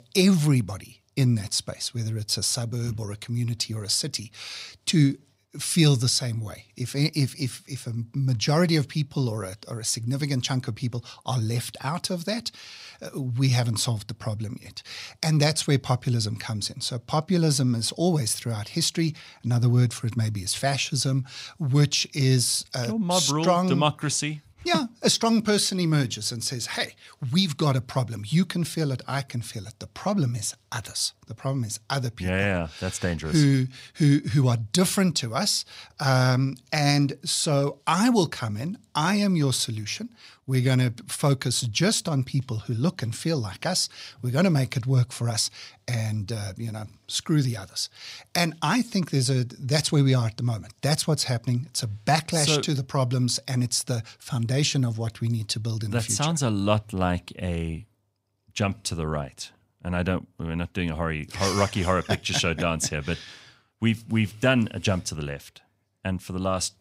everybody in that space whether it's a suburb mm-hmm. or a community or a city to Feel the same way. If, if, if, if a majority of people or a, or a significant chunk of people are left out of that, uh, we haven't solved the problem yet. And that's where populism comes in. So, populism is always throughout history, another word for it maybe is fascism, which is a mob strong rule? democracy. Yeah, a strong person emerges and says, Hey, we've got a problem. You can feel it, I can feel it. The problem is others. The problem is other people. Yeah, yeah, yeah. that's dangerous. Who, who, who are different to us. Um, and so I will come in, I am your solution. We're going to focus just on people who look and feel like us. We're going to make it work for us, and uh, you know, screw the others. And I think there's a that's where we are at the moment. That's what's happening. It's a backlash so to the problems, and it's the foundation of what we need to build in the future. That sounds a lot like a jump to the right, and I don't. We're not doing a horror, horror, Rocky Horror Picture Show dance here, but we've we've done a jump to the left, and for the last